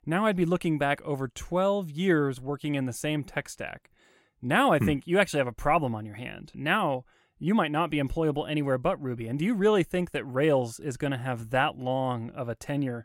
now I'd be looking back over 12 years working in the same tech stack. Now I hmm. think you actually have a problem on your hand. Now you might not be employable anywhere but Ruby. And do you really think that Rails is going to have that long of a tenure